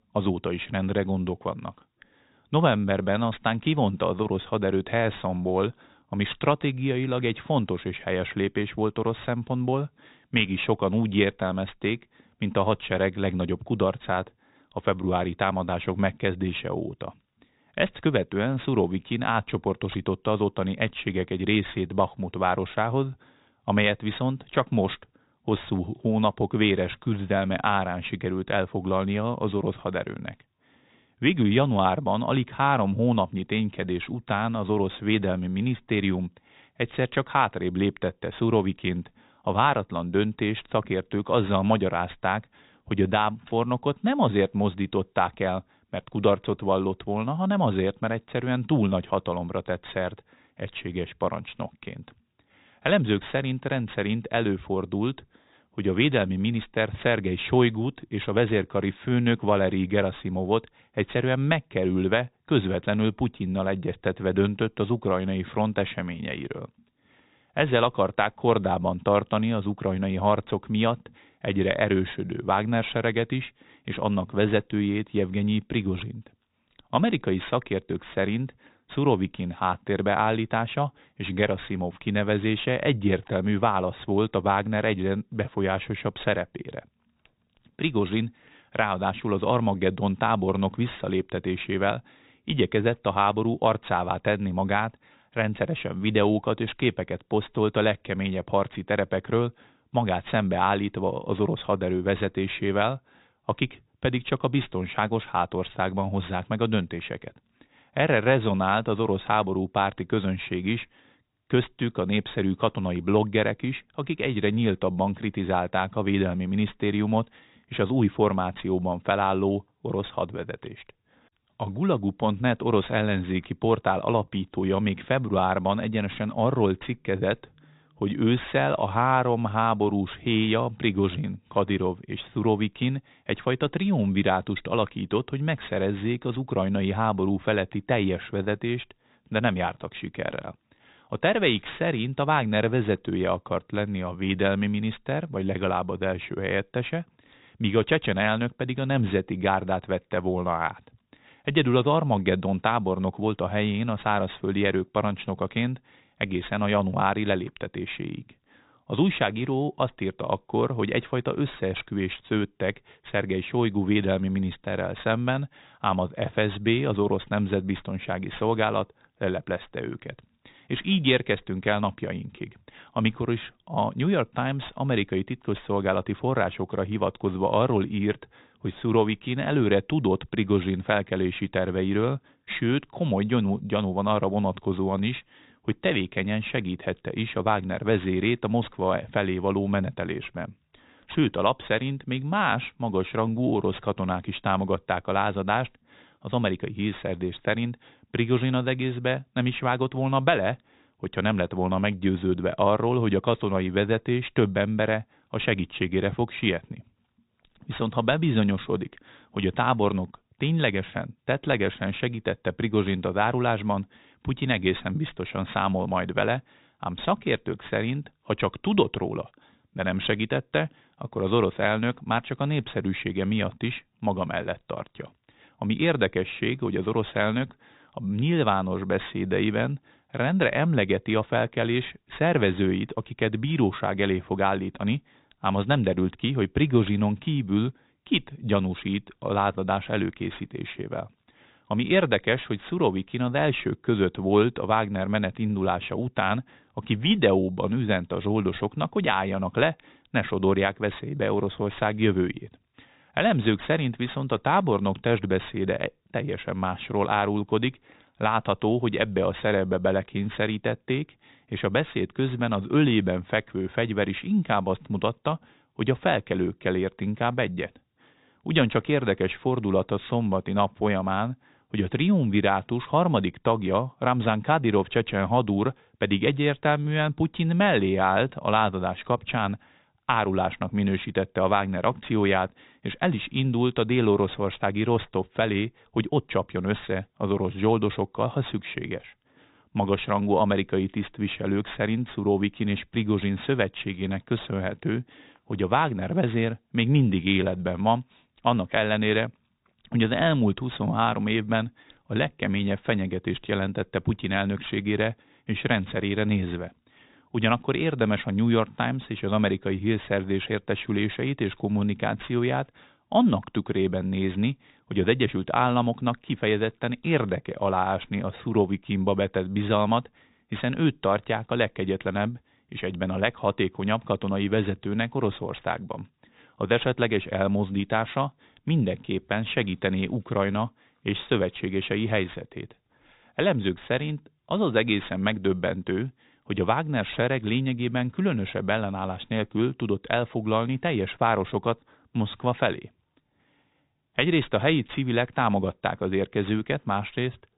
azóta is rendre gondok vannak. Novemberben aztán kivonta az orosz haderőt Helsomból, ami stratégiailag egy fontos és helyes lépés volt orosz szempontból, mégis sokan úgy értelmezték, mint a hadsereg legnagyobb kudarcát, a februári támadások megkezdése óta. Ezt követően Szurovikin átcsoportosította az ottani egységek egy részét Bakhmut városához, amelyet viszont csak most, hosszú hónapok véres küzdelme árán sikerült elfoglalnia az orosz haderőnek. Végül januárban, alig három hónapnyi ténykedés után az orosz védelmi minisztérium egyszer csak hátrébb léptette Szurovikint, a váratlan döntést szakértők azzal magyarázták, hogy a dámpornokot nem azért mozdították el, mert kudarcot vallott volna, hanem azért, mert egyszerűen túl nagy hatalomra tett szert egységes parancsnokként. Elemzők szerint rendszerint előfordult, hogy a védelmi miniszter Szergei Sojgút és a vezérkari főnök Valeri Gerasimovot egyszerűen megkerülve, közvetlenül Putyinnal egyeztetve döntött az ukrajnai front eseményeiről. Ezzel akarták kordában tartani az ukrajnai harcok miatt egyre erősödő Wagner sereget is, és annak vezetőjét Jevgenyi Prigozsint. Amerikai szakértők szerint Szurovikin háttérbeállítása és Gerasimov kinevezése egyértelmű válasz volt a Wagner egyre befolyásosabb szerepére. Prigozin ráadásul az Armageddon tábornok visszaléptetésével igyekezett a háború arcává tenni magát, rendszeresen videókat és képeket posztolt a legkeményebb harci terepekről, magát szembe állítva az orosz haderő vezetésével, akik pedig csak a biztonságos hátországban hozzák meg a döntéseket. Erre rezonált az orosz háború párti közönség is, köztük a népszerű katonai bloggerek is, akik egyre nyíltabban kritizálták a Védelmi Minisztériumot és az új formációban felálló orosz hadvezetést. A gulagu.net orosz ellenzéki portál alapítója még februárban egyenesen arról cikkezett, hogy ősszel a három háborús héja Prigozsin, Kadirov és Szurovikin egyfajta triumvirátust alakított, hogy megszerezzék az ukrajnai háború feletti teljes vezetést, de nem jártak sikerrel. A terveik szerint a Wagner vezetője akart lenni a védelmi miniszter, vagy legalább az első helyettese, míg a csecsen elnök pedig a nemzeti gárdát vette volna át. Egyedül az Armageddon tábornok volt a helyén a szárazföldi erők parancsnokaként, egészen a januári leléptetéséig. Az újságíró azt írta akkor, hogy egyfajta összeesküvést szőttek Szergej Sojgu védelmi miniszterrel szemben, ám az FSB, az Orosz Nemzetbiztonsági Szolgálat leleplezte őket. És így érkeztünk el napjainkig, amikor is a New York Times amerikai titkosszolgálati forrásokra hivatkozva arról írt, hogy Szurovikin előre tudott Prigozsin felkelési terveiről, sőt komoly gyanú, gyanú van arra vonatkozóan is, hogy tevékenyen segíthette is a Wagner vezérét a Moszkva felé való menetelésben. Sőt, a lap szerint még más magasrangú orosz katonák is támogatták a lázadást, az amerikai hírszerdés szerint Prigozsin az egészbe nem is vágott volna bele, hogyha nem lett volna meggyőződve arról, hogy a katonai vezetés több embere a segítségére fog sietni. Viszont ha bebizonyosodik, hogy a tábornok ténylegesen, tetlegesen segítette Prigozsint a árulásban, Putyin egészen biztosan számol majd vele, ám szakértők szerint, ha csak tudott róla, de nem segítette, akkor az orosz elnök már csak a népszerűsége miatt is maga mellett tartja. Ami érdekesség, hogy az orosz elnök a nyilvános beszédeiben rendre emlegeti a felkelés szervezőit, akiket bíróság elé fog állítani, ám az nem derült ki, hogy Prigozsinon kívül kit gyanúsít a látadás előkészítésével. Ami érdekes, hogy Szurovikin az első között volt a Wagner menet indulása után, aki videóban üzent a zsoldosoknak, hogy álljanak le, ne sodorják veszélybe Oroszország jövőjét. Elemzők szerint viszont a tábornok testbeszéde teljesen másról árulkodik, látható, hogy ebbe a szerepbe belekényszerítették, és a beszéd közben az ölében fekvő fegyver is inkább azt mutatta, hogy a felkelőkkel ért inkább egyet. Ugyancsak érdekes fordulat a szombati nap folyamán, hogy a triumvirátus harmadik tagja, Ramzán Kádirov csecsen hadúr, pedig egyértelműen Putyin mellé állt a lázadás kapcsán, árulásnak minősítette a Wagner akcióját, és el is indult a déloroszországi Rostov felé, hogy ott csapjon össze az orosz zsoldosokkal, ha szükséges. Magasrangú amerikai tisztviselők szerint Szuróvikin és Prigozsin szövetségének köszönhető, hogy a Wagner vezér még mindig életben van, annak ellenére, hogy az elmúlt 23 évben a legkeményebb fenyegetést jelentette Putyin elnökségére és rendszerére nézve. Ugyanakkor érdemes a New York Times és az amerikai hírszerdés értesüléseit és kommunikációját annak tükrében nézni, hogy az Egyesült Államoknak kifejezetten érdeke aláásni a szurovikinba betett bizalmat, hiszen őt tartják a legkegyetlenebb és egyben a leghatékonyabb katonai vezetőnek Oroszországban. Az esetleges elmozdítása mindenképpen segítené Ukrajna és szövetségesei helyzetét. Elemzők szerint az az egészen megdöbbentő, hogy a Wagner-sereg lényegében különösebb ellenállás nélkül tudott elfoglalni teljes városokat Moszkva felé. Egyrészt a helyi civilek támogatták az érkezőket, másrészt